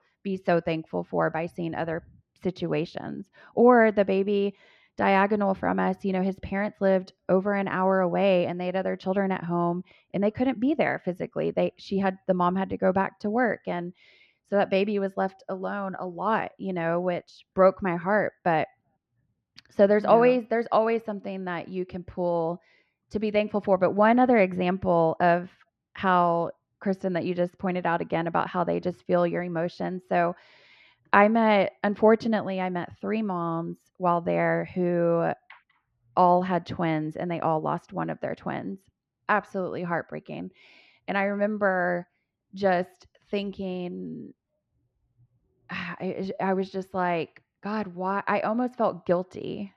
be so thankful for by seeing other situations. Or the baby. Diagonal from us, you know, his parents lived over an hour away and they had other children at home and they couldn't be there physically. They, she had the mom had to go back to work. And so that baby was left alone a lot, you know, which broke my heart. But so there's yeah. always, there's always something that you can pull to be thankful for. But one other example of how Kristen that you just pointed out again about how they just feel your emotions. So i met unfortunately i met three moms while there who all had twins and they all lost one of their twins absolutely heartbreaking and i remember just thinking I, I was just like god why i almost felt guilty